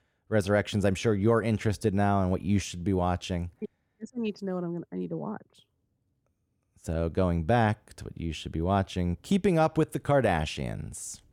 resurrections i'm sure you're interested now in what you should be watching i, guess I need to know what i'm going to i need to watch so going back to what you should be watching keeping up with the kardashians